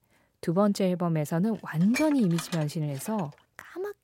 두 번째 앨범에서는 완전히 이미지 변신을 해서